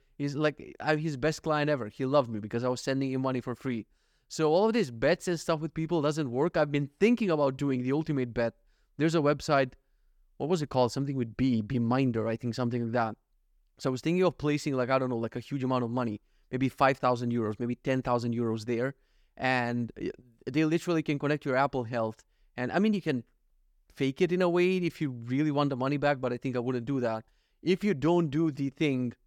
is like I, his best client ever. He loved me because I was sending him money for free. So all of these bets and stuff with people doesn't work. I've been thinking about doing the ultimate bet. There's a website. What was it called? Something with B, B-Minder, I think something like that. So, I was thinking of placing, like, I don't know, like a huge amount of money, maybe 5,000 euros, maybe 10,000 euros there. And they literally can connect your Apple Health. And I mean, you can fake it in a way if you really want the money back, but I think I wouldn't do that. If you don't do the thing